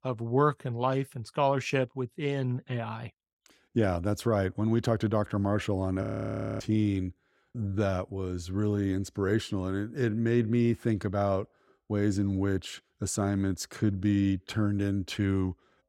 of work and life and scholarship within ai yeah that's right when we talked to dr marshall on episode 18 that was really inspirational, and it, it made me think about ways in which assignments could be turned into